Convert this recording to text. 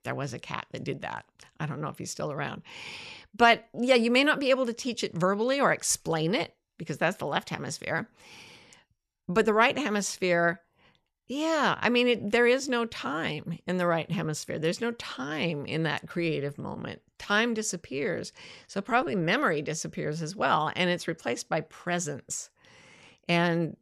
there was a cat that did that i don't know if he's still around but yeah you may not be able to teach it verbally or explain it because that's the left hemisphere but the right hemisphere, yeah, I mean, it, there is no time in the right hemisphere. There's no time in that creative moment. Time disappears. So, probably memory disappears as well. And it's replaced by presence. And